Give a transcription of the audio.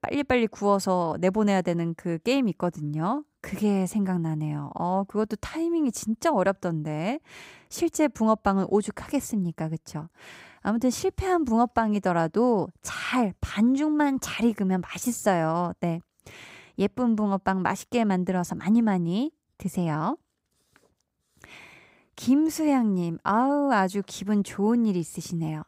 구워서 내보내야 되는 그 게임 있거든요. 그게 생각나네요. 어, 그것도 타이밍이 진짜 어렵던데. 실제 붕어빵은 오죽하겠습니까? 그쵸? 아무튼 실패한 붕어빵이더라도 잘, 반죽만 잘 익으면 맛있어요. 네. 예쁜 붕어빵 맛있게 만들어서 많이 많이 드세요. 김수향님, 아우 아주 기분 좋은 일 있으시네요.